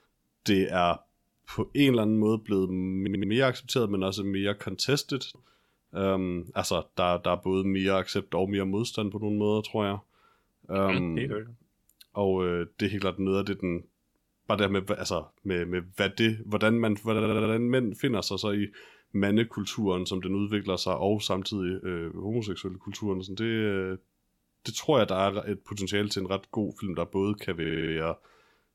Det er på en eller anden måde blevet mere accepteret Men også mere kontestet. Øhm, altså der, der er både mere accept Og mere modstand på nogle måder tror jeg øhm, det og øh, det er helt klart noget af det den bare der med altså med, med hvad det hvordan man hvordan mænd finder sig så i mandekulturen som den udvikler sig og samtidig øh, homoseksuelle kulturen så det øh, det tror jeg der er et potentiale til en ret god film der både kan være